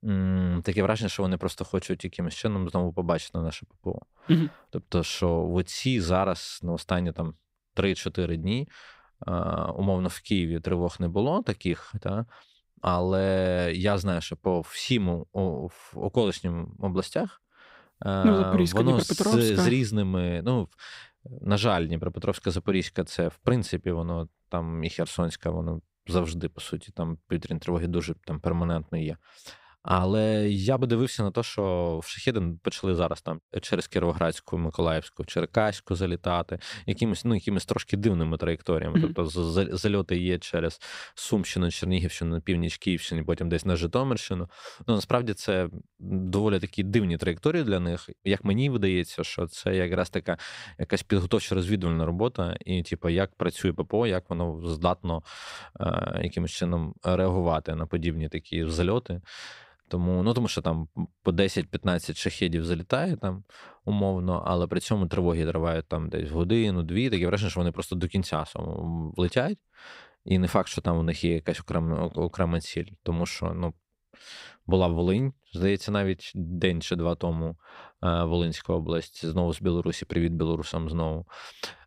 таке враження, що вони просто хочуть якимось чином знову побачити на наше ППО. Uh-huh. Тобто, що в оці зараз на ну, останні там, 3-4 дні. А, умовно, в Києві тривог не було таких, та? але я знаю, що по всім областях Ну, а, воно з, з різними. ну, На жаль, Дніпропетровська-Запорізька це, в принципі, воно там, і Херсонська, воно завжди по суті, там повітрян тривоги дуже там перманентно є. Але я би дивився на те, що Вшахіди почали зараз там через Кіровоградську, Миколаївську Черкаську залітати якимись ну, трошки дивними траєкторіями. Uh-huh. Тобто, зальоти є через Сумщину, Чернігівщину, на Північ Київщини, потім десь на Житомирщину. Ну, насправді це доволі такі дивні траєкторії для них. Як мені видається, що це якраз така якась підготовча розвідувальна робота, і типу, як працює ППО, як воно здатно якимось чином реагувати на подібні такі зальоти. Тому, ну, тому що там по 10-15 шахідів залітає там умовно, але при цьому тривоги тривають там десь годину, дві. Таке враження, що вони просто до кінця влетять. І не факт, що там у них є якась окрема, окрема ціль. Тому що ну, була Волинь, здається, навіть день чи два тому Волинська область знову з Білорусі привіт білорусам знову.